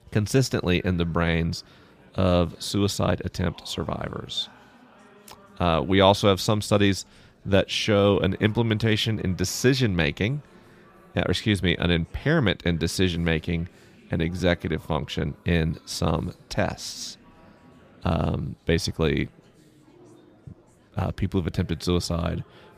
consistently in the brains of suicide attempt survivors uh, we also have some studies that show an implementation in decision making, excuse me, an impairment in decision making, and executive function in some tests. Um, basically, uh, people who've attempted suicide